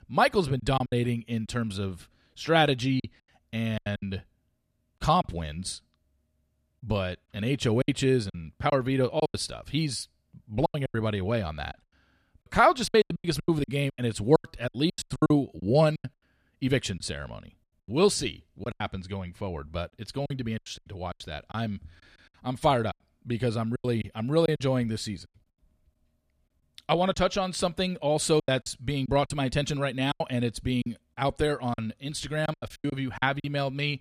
Michael's been dominating in terms of strategy and comp wins, but and HOHs and power veto, all this stuff. He's blowing everybody away on that. But Kyle just made the biggest move of the game and it's worked at least through one eviction ceremony we'll see what happens going forward but it's going to be interesting to watch that i'm i'm fired up because i'm really i'm really enjoying this season i want to touch on something also that's being brought to my attention right now and it's being out there on instagram a few of you have emailed me